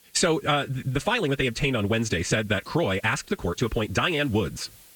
So uh, the filing that they obtained on Wednesday said that Croy asked the court to appoint Diane Woods.